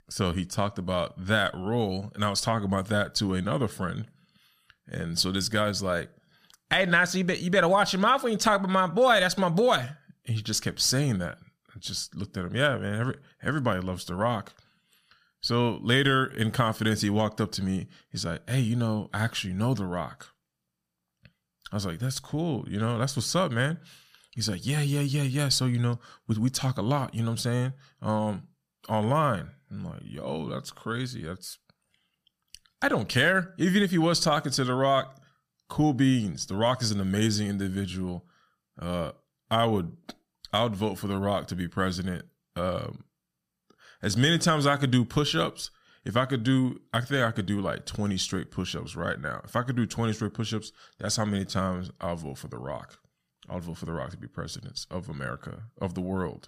So he talked about that role, and I was talking about that to another friend, and so this guy's like, "Hey, Nasty, you better watch your mouth when you talk about my boy. That's my boy," and he just kept saying that. Just looked at him, yeah, man. Every, everybody loves The Rock. So, later in confidence, he walked up to me. He's like, Hey, you know, I actually know The Rock. I was like, That's cool. You know, that's what's up, man. He's like, Yeah, yeah, yeah, yeah. So, you know, we, we talk a lot, you know what I'm saying? Um, online. I'm like, Yo, that's crazy. That's, I don't care. Even if he was talking to The Rock, cool beans. The Rock is an amazing individual. Uh, I would, I would vote for The Rock to be president um, as many times as I could do push ups. If I could do, I think I could do like 20 straight push ups right now. If I could do 20 straight push ups, that's how many times I'll vote for The Rock. I'll vote for The Rock to be president of America, of the world.